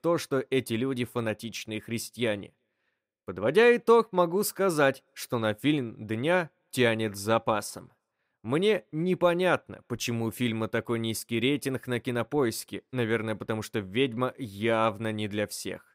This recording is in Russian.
то, что эти люди фанатичные христиане. Подводя итог, могу сказать, что на фильм дня тянет с запасом. Мне непонятно, почему у фильма такой низкий рейтинг на кинопоиске, наверное, потому что «Ведьма» явно не для всех.